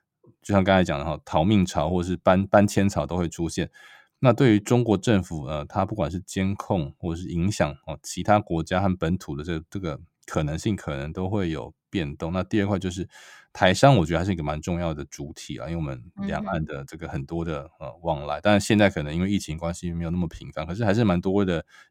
就像刚才讲的哈，逃命潮或者是搬搬迁潮都会出现。那对于中国政府呃，它不管是监控或者是影响哦，其他国家和本土的这個、这个可能性，可能都会有变动。那第二块就是。台商我觉得还是一个蛮重要的主体啊。因为我们两岸的这个很多的、嗯、呃往来，但然现在可能因为疫情关系没有那么频繁，可是还是蛮多的